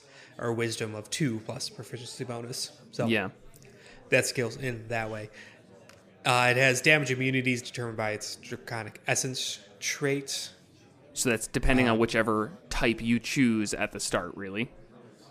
or wisdom of two plus proficiency bonus. So, yeah, that scales in that way. Uh, it has damage immunities determined by its draconic essence traits. so that's depending uh, on whichever type you choose at the start, really.